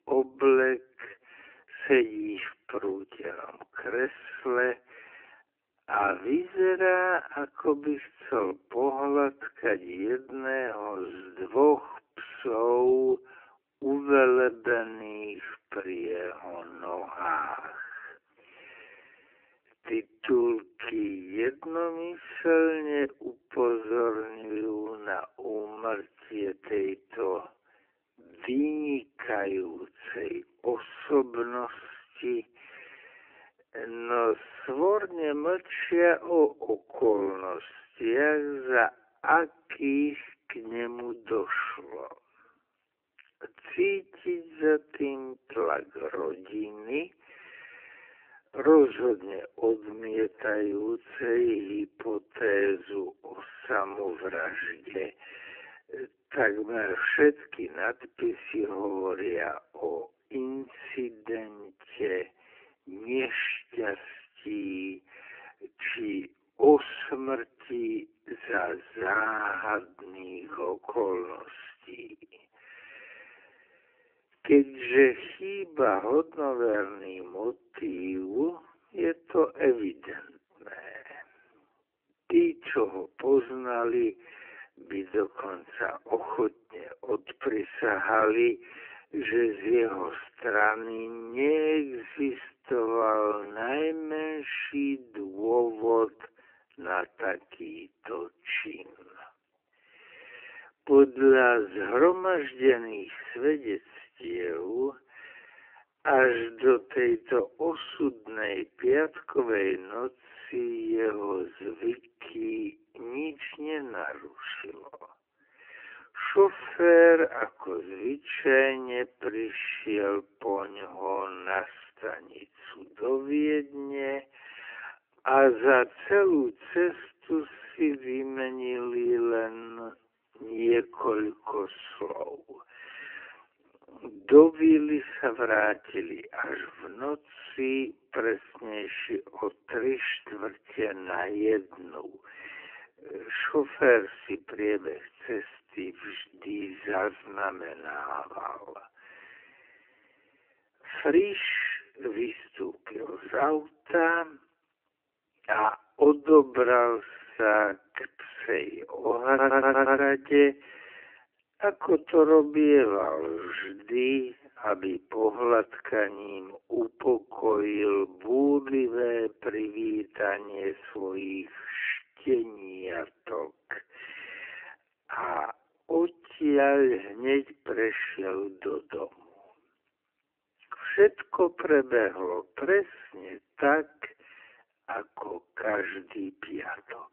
oblek, sedí v prútenom kresle a vyzerá, ako by chcel pohľadkať jedného z dvoch psov uvelebených pri jeho nohách. Titulky jednomyselne upozorňujú na úmrtie tejto vynikajúcej osobnosti, No, svorne mlčia o okolnostiach, za akých k nemu došlo. Cítiť za tým tlak rodiny? Rozhodne odmietajúcej hypotézu o samovražde. Takmer všetky nadpisy hovoria o incidente, nešťastí či o smrti za záhadných okolností. Keďže chýba hodnoverný motív, je to evidentné. Tí, čo ho poznali, by dokonca ochotne odprisahali, že z jeho strany neexistoval najmenší dôvod na takýto čin. Podľa zhromaždených svedectiev, až do tejto osudnej piatkovej noci jeho zvyky nič nenarušilo. Šofér ako zvyčajne prišiel poňho na stanicu do Viedne a za celú cestu si vymenili len niekoľko slov. Do sa vrátili až v noci, presnejšie o tri štvrte na jednu. Šofér si priebeh cesty vždy zaznamenával. Friš vystúpil z auta a odobral sa k psej ohrade, ako to robieval vždy, aby pohľadkaním upokojil búrlivé privítanie svojich šteniatok a odtiaľ hneď prešiel do domu. Všetko prebehlo presne tak, ako každý